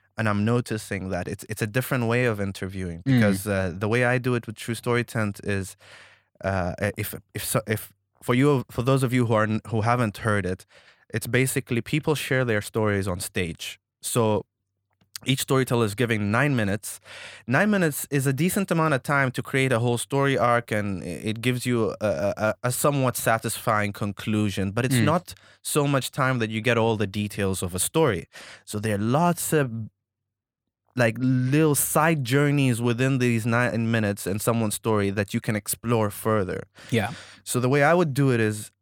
and I'm noticing that it's it's a different way of interviewing because mm. uh, the way I do it with True Story Tent is. Uh, if if so, if for you, for those of you who aren't who haven't heard it, it's basically people share their stories on stage. So each storyteller is giving nine minutes. Nine minutes is a decent amount of time to create a whole story arc and it gives you a, a, a somewhat satisfying conclusion, but it's mm. not so much time that you get all the details of a story. So there are lots of like little side journeys within these nine minutes and someone's story that you can explore further. Yeah. So, the way I would do it is